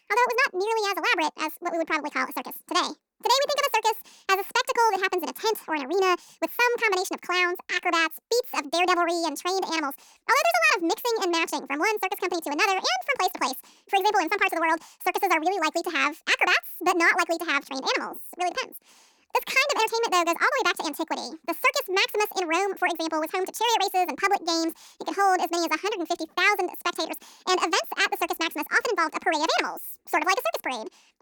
although it was not nearly as elaborate as what we would probably call a circus today. Today, we think of a circus as a spectacle that happens in a tent or an arena with some combination of clowns, acrobats, beats of daredevilry, and trained animals. Although there's a lot of mixing and matching from one circus company to another and from place to place. For example, in some parts of the world, circuses are really likely to have acrobats but not likely to have trained animals. It really depends. This kind of entertainment, though, goes all the way back to antiquity. The Circus Maximus in Rome, for example, was home to chariot races and public games. It could hold as many as 150,000 spectators. And events at the Circus Maximus often involved a parade of animals, sort of like a circus parade.